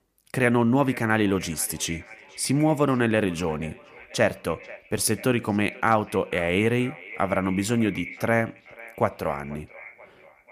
creano nuovi canali logistici, si muovono nelle regioni. Certo, per settori come auto e aerei avranno bisogno di 3-4 anni.